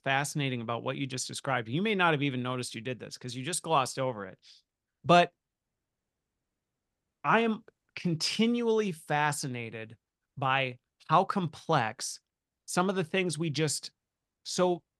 fascinating about what you just described, you may not have even noticed you did this because you just glossed over it. But I am continually fascinated by how complex. Some of the things we just so